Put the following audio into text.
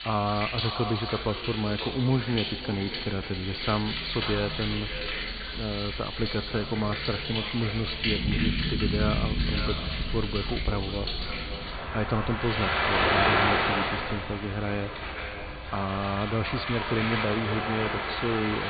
A, a řekl bych, že ta platforma jako umožňuje teďka nejvíc kreativí. Že sám v sobě ten ta aplikace jako má strašně moc možností, jak můžeš ty videa a vůbec tu tvorbu jako upravovat a je to na tom poznat, jo? že hrozně moc lidí se s tím fakt vyhraje a další směr, který mě baví hodně, tak jsou